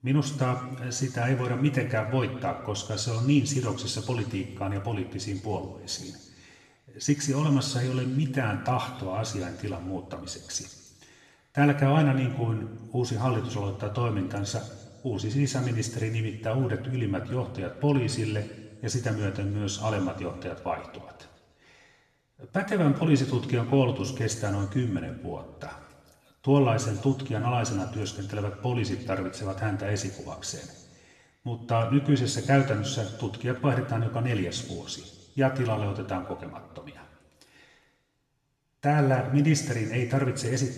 Minusta sitä ei voida mitenkään voittaa, koska se on niin sidoksissa politiikkaan ja poliittisiin puolueisiin. Siksi olemassa ei ole mitään tahtoa asiain tilan muuttamiseksi. Täällä käy aina niin kuin uusi hallitus aloittaa toimintansa, uusi sisäministeri nimittää uudet ylimmät johtajat poliisille ja sitä myöten myös alemmat johtajat vaihtuvat. Pätevän poliisitutkijan koulutus kestää noin 10 vuotta. Tuollaisen tutkijan alaisena työskentelevät poliisit tarvitsevat häntä esikuvakseen. Mutta nykyisessä käytännössä tutkijat vaihdetaan joka neljäs vuosi ja tilalle otetaan kokemattomia. Täällä ministerin ei tarvitse